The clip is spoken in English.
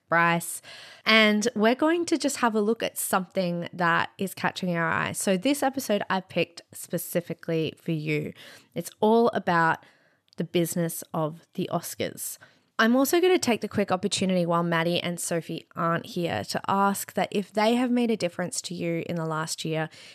Bryce. And we're going to just have a look at something that is catching our eye. So, this episode I picked specifically for you. It's all about the business of the Oscars. I'm also going to take the quick opportunity while Maddie and Sophie aren't here to ask that if they have made a difference to you in the last year,